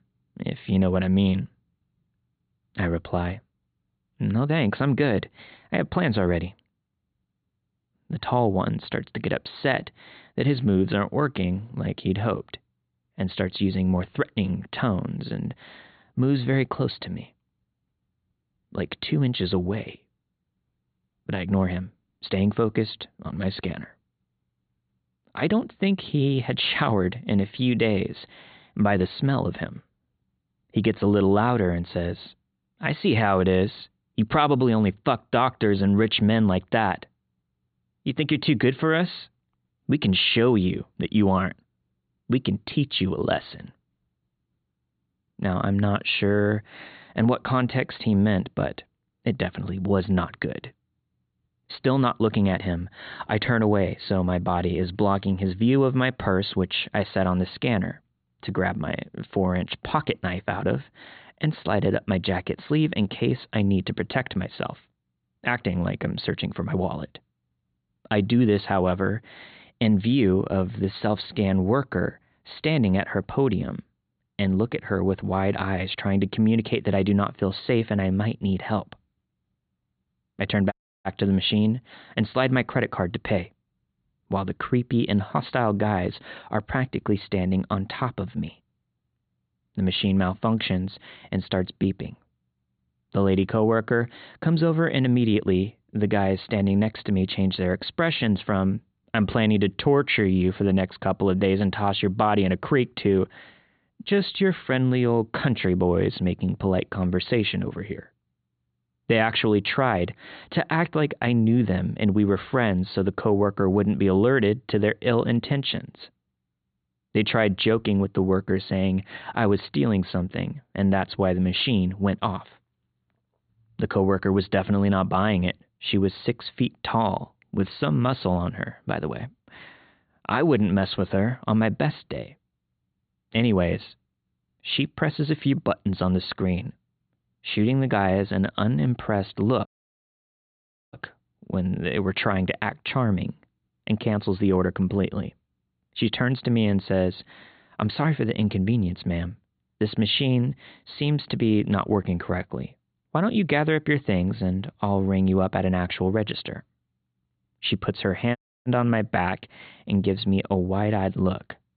if you know what I mean. I reply. No, thanks. I'm good. I have plans already. The tall one starts to get upset that his moves aren't working like he'd hoped and starts using more threatening tones and moves very close to me, like two inches away. But I ignore him, staying focused on my scanner. I don't think he had showered in a few days by the smell of him. He gets a little louder and says, I see how it is. You probably only fuck doctors and rich men like that. You think you're too good for us? We can show you that you aren't. We can teach you a lesson. Now, I'm not sure in what context he meant, but it definitely was not good. Still not looking at him, I turn away so my body is blocking his view of my purse, which I set on the scanner to grab my four inch pocket knife out of. And slide it up my jacket sleeve in case I need to protect myself, acting like I'm searching for my wallet. I do this, however, in view of the self scan worker standing at her podium and look at her with wide eyes, trying to communicate that I do not feel safe and I might need help. I turn back to the machine and slide my credit card to pay, while the creepy and hostile guys are practically standing on top of me. The machine malfunctions and starts beeping. The lady coworker comes over and immediately the guys standing next to me change their expressions from I'm planning to torture you for the next couple of days and toss your body in a creek to just your friendly old country boys making polite conversation over here. They actually tried to act like I knew them and we were friends so the coworker wouldn't be alerted to their ill intentions. They tried joking with the worker, saying, I was stealing something, and that's why the machine went off. The co worker was definitely not buying it. She was six feet tall, with some muscle on her, by the way. I wouldn't mess with her on my best day. Anyways, she presses a few buttons on the screen, shooting the guys an unimpressed look when they were trying to act charming, and cancels the order completely. She turns to me and says, I'm sorry for the inconvenience, ma'am. This machine seems to be not working correctly. Why don't you gather up your things and I'll ring you up at an actual register? She puts her hand on my back and gives me a wide eyed look